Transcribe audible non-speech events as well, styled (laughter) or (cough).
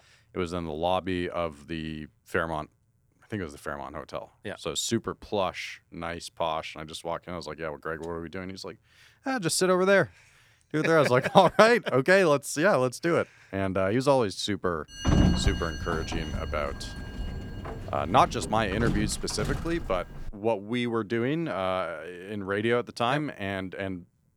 It was in the lobby of the Fairmont. I think it was the Fairmont Hotel. Yeah. So super plush, nice, posh. And I just walked in. I was like, Yeah, well, Greg, what are we doing? He's like, ah, Just sit over there. Do it there. I was like, (laughs) All right. Okay. Let's, yeah, let's do it. And uh, he was always super, super encouraging about uh, not just my interviews specifically, but what we were doing uh, in radio at the time and and